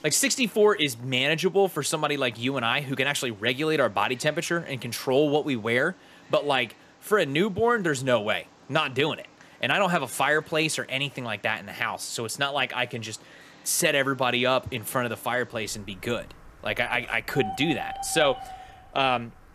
like 64 is manageable for somebody like you and I who can actually regulate our body temperature and control what we wear. but like for a newborn there's no way. not doing it. And I don't have a fireplace or anything like that in the house. So it's not like I can just set everybody up in front of the fireplace and be good. Like I, I, I couldn't do that. So um,